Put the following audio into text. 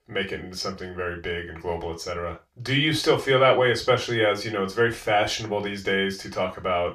make it into something very big and global etc do you still feel that way especially as you know it's very fashionable these days to talk about